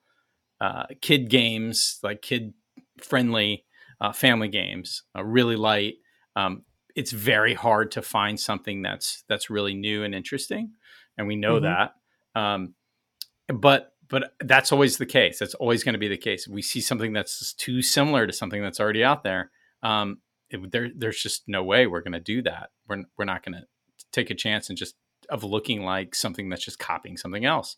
uh, kid games like kid friendly uh, family games uh, really light um, it's very hard to find something that's that's really new and interesting and we know mm-hmm. that um, but but that's always the case that's always going to be the case if we see something that's too similar to something that's already out there, um, it, there there's just no way we're gonna do that we're, we're not gonna take a chance and just of looking like something that's just copying something else.